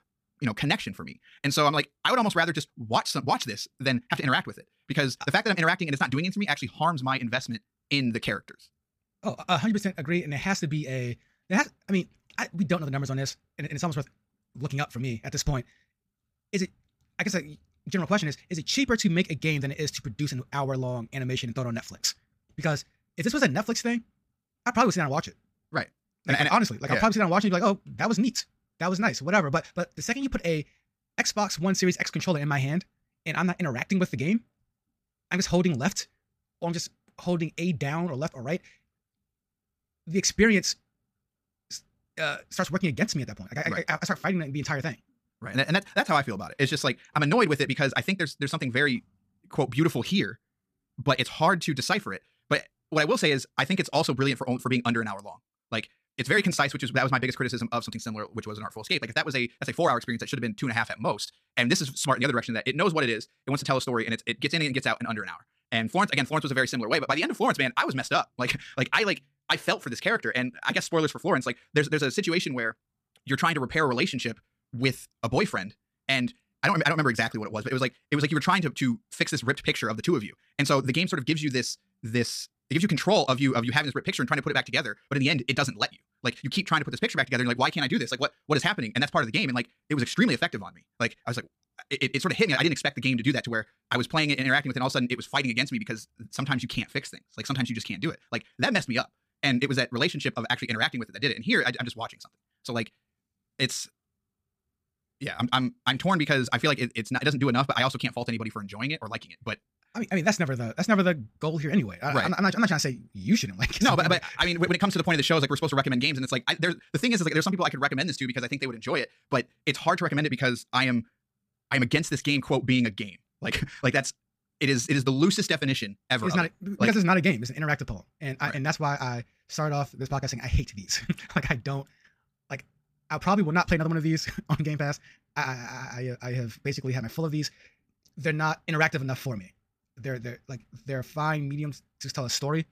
you know connection for me and so i'm like i would almost rather just watch some watch this than have to interact with it because the fact that I'm interacting and it's not doing anything for me actually harms my investment in the characters. Oh, 100% agree, and there has to be a, there has. I mean, I we don't know the numbers on this, and it, and it's almost worth looking up for me at this point. Is it? I guess a general question is: Is it cheaper to make a game than it is to produce an hour long animation and throw it on Netflix? Because if this was a Netflix thing, I probably would sit down and watch it. Right. Like, and I, like, and I, honestly, like I'll yeah. probably sit down and watch it and be like, oh, that was neat. That was nice, whatever. But But the second you put a Xbox One Series X controller in my hand and I'm not interacting with the game, I'm just holding left or I'm just holding A down or left or right, the experience. Uh, starts working against me at that point like I, I, right. I, I start fighting the entire thing right and that, and that's that's how I feel about it It's just like I'm annoyed with it because I think there's there's something very quote beautiful here but it's hard to decipher it but what I will say is I think it's also brilliant for only, for being under an hour long like it's very concise, which is that was my biggest criticism of something similar, which was an artful escape. Like if that was a that's a four hour experience, that should have been two and a half at most. And this is smart in the other direction that it knows what it is. It wants to tell a story, and it's it gets in and gets out in under an hour. And Florence, again, Florence was a very similar way, but by the end of Florence, man, I was messed up. Like, like I like, I felt for this character. And I guess spoilers for Florence, like there's there's a situation where you're trying to repair a relationship with a boyfriend and i don't rem- i don't remember exactly what it was but it was like it was like you were trying to to fix this ripped picture of the two of you and so the game sort of gives you this this it gives you control of you of you having this ripped picture and trying to put it back together but in the end it doesn't let you like you keep trying to put this picture back together and you're like why can't i do this like what what is happening and that's part of the game and like it was extremely effective on me like, I was like, it, it, it sort of hit me. I, I didn't expect the game to do that to where I was playing it and interacting with it. And all of a sudden it was fighting against me because sometimes you can't fix things. Like, sometimes you just can't do it. Like, that messed me up. And it was that relationship of actually interacting with it that did it. And here I, I'm just watching something. So, like, it's. Yeah, I'm I'm. I'm torn because I feel like it it's not it doesn't do enough, but I also can't fault anybody for enjoying it or liking it. but I mean I mean that's never the that's never the goal here anyway right'm I'm not, I'm, not, I'm not trying to say you shouldn't like it no but but like, I mean w- when it comes to the point of the show is like we're supposed to recommend games and it's like I there's the thing is is like there's some people I could recommend this to because I think they would enjoy it, but it's hard to recommend it because I am I am against this game quote being a game. Like, like that's, it is. It is the loosest definition ever. It's of not it. a, because like, it's not a game. It's an interactive poem, and I right. and that's why I started off this podcast saying I hate these. like I don't, like, I probably will not play another one of these on Game Pass. I I, I I have basically had my full of these. They're not interactive enough for me they're they're like they're fine mediums to tell a story